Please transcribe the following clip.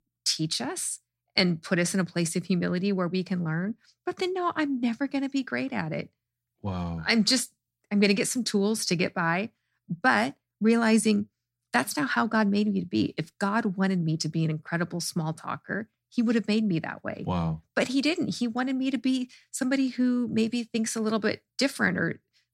teach us and put us in a place of humility where we can learn. But then, no, I'm never going to be great at it. Wow. I'm just i'm going to get some tools to get by but realizing that's not how god made me to be if god wanted me to be an incredible small talker he would have made me that way wow but he didn't he wanted me to be somebody who maybe thinks a little bit different or